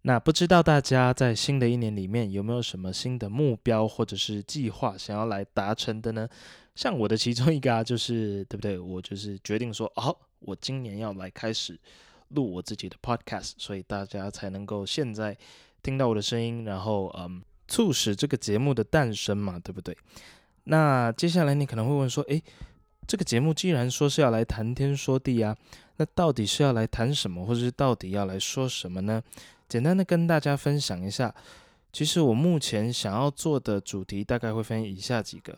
那不知道大家在新的一年里面有没有什么新的目标或者是计划想要来达成的呢？像我的其中一个、啊、就是，对不对？我就是决定说，哦，我今年要来开始。录我自己的 podcast，所以大家才能够现在听到我的声音，然后嗯，促使这个节目的诞生嘛，对不对？那接下来你可能会问说，哎，这个节目既然说是要来谈天说地啊，那到底是要来谈什么，或者是到底要来说什么呢？简单的跟大家分享一下，其实我目前想要做的主题大概会分以下几个